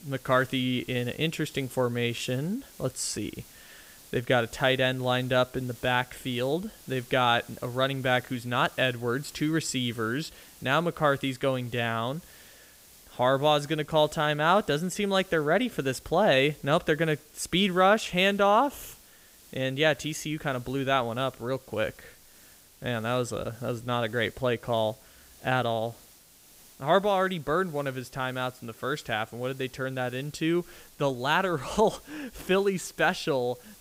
McCarthy in an interesting formation. Let's see. They've got a tight end lined up in the backfield. They've got a running back who's not Edwards, two receivers. Now McCarthy's going down. Harbaugh's going to call timeout. Doesn't seem like they're ready for this play. Nope, they're going to speed rush handoff. And yeah, TCU kind of blew that one up real quick. Man, that was a that was not a great play call at all Harbaugh already burned one of his timeouts in the first half and what did they turn that into the lateral Philly special